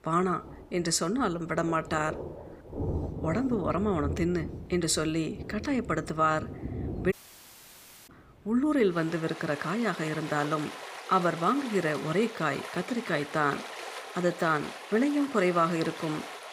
வானா என்று சொன்னாலும் விடமாட்டார் உடம்பு உரமாகணும் தின்னு என்று சொல்லி கட்டாயப்படுத்துவார் வெளியூர் உள்ளூரில் வந்து விருக்கிற காயாக இருந்தாலும் அவர் வாங்குகிற ஒரே காய் கத்திரிக்காய்தான் அதுதான் விலையும் குறைவாக இருக்கும்